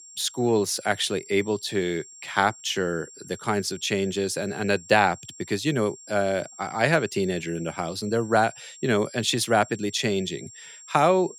schools actually able to capture the kinds of changes and and adapt? Because you know, uh, I have a teenager in the house, and they're ra- you know, and she's rapidly changing. How